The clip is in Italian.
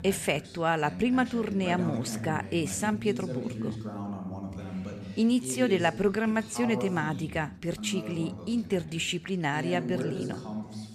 effettua la prima tournée a Mosca e San Pietroburgo. Inizio della programmazione tematica per cicli interdisciplinari a Berlino: